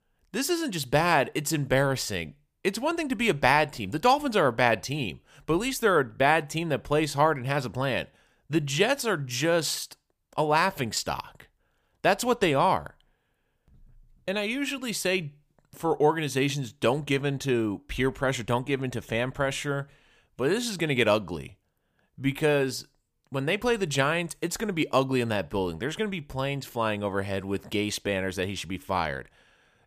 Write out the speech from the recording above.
This isn't just bad. It's embarrassing. It's one thing to be a bad team. The Dolphins are a bad team, but at least they're a bad team that plays hard and has a plan. The Jets are just a laughing stock. That's what they are. And I usually say for organizations, don't give in to peer pressure, don't give in to fan pressure. But this is going to get ugly because when they play the Giants, it's going to be ugly in that building. There's going to be planes flying overhead with gay spanners that he should be fired.